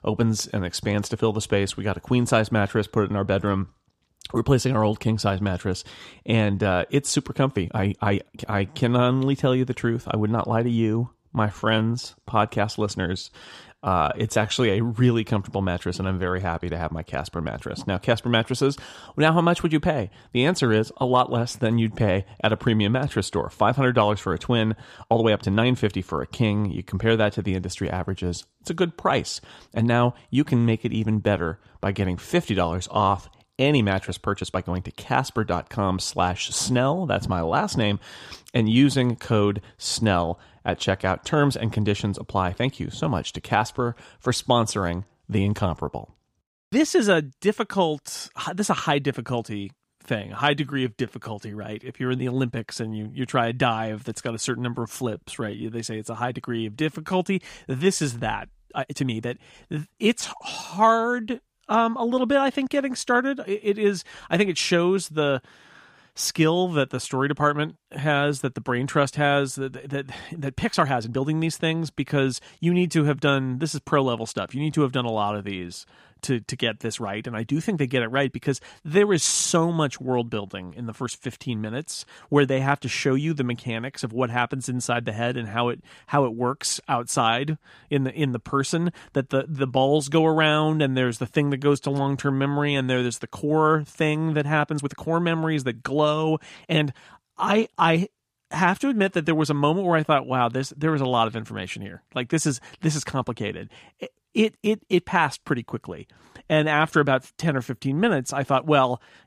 opens and expands to fill the space. We got a queen size mattress, put it in our bedroom, replacing our old king size mattress. And uh, it's super comfy. I, I, I can only tell you the truth, I would not lie to you. My friends, podcast listeners, uh, it's actually a really comfortable mattress, and I'm very happy to have my Casper mattress. Now, Casper mattresses, now how much would you pay? The answer is a lot less than you'd pay at a premium mattress store. Five hundred dollars for a twin, all the way up to nine fifty for a king. You compare that to the industry averages; it's a good price. And now you can make it even better by getting fifty dollars off any mattress purchase by going to casper.com slash snell that's my last name and using code snell at checkout terms and conditions apply thank you so much to casper for sponsoring the incomparable this is a difficult this is a high difficulty thing high degree of difficulty right if you're in the olympics and you, you try a dive that's got a certain number of flips right they say it's a high degree of difficulty this is that uh, to me that it's hard um, a little bit, I think, getting started. It is, I think it shows the skill that the story department. Has that the brain trust has that, that that Pixar has in building these things because you need to have done this is pro level stuff you need to have done a lot of these to to get this right and I do think they get it right because there is so much world building in the first fifteen minutes where they have to show you the mechanics of what happens inside the head and how it how it works outside in the in the person that the the balls go around and there's the thing that goes to long term memory and there, there's the core thing that happens with the core memories that glow and. I, I have to admit that there was a moment where I thought wow this, there was a lot of information here like this is this is complicated it it it passed pretty quickly and after about 10 or 15 minutes I thought well